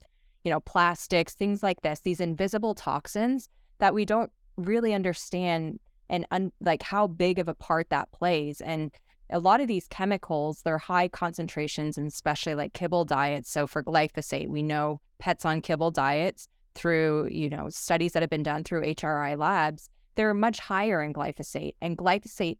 you know, plastics, things like this, these invisible toxins that we don't really understand and un- like how big of a part that plays. and a lot of these chemicals, they're high concentrations and especially like kibble diets. so for glyphosate, we know pets on kibble diets, through you know studies that have been done through HRI labs, they're much higher in glyphosate, and